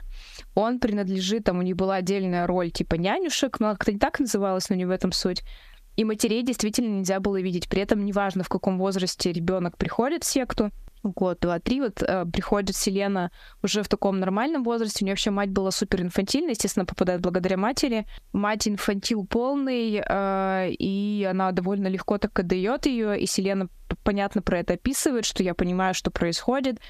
Он принадлежит там, у них была отдельная роль типа нянюшек, но ну, она как-то не так называлась, но не в этом суть. И матерей действительно нельзя было видеть. При этом, неважно, в каком возрасте ребенок приходит в секту. В год, два-три. Вот э, приходит Селена. Уже в таком нормальном возрасте. У нее вообще мать была супер инфантильная, естественно, попадает благодаря матери. Мать инфантил полный, и она довольно легко так и дает ее, и Селена понятно про это описывает: что я понимаю, что происходит.